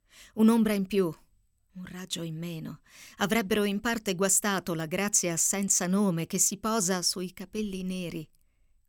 Un'ombra in più, un raggio in meno avrebbero in parte guastato la grazia senza nome che si posa sui capelli neri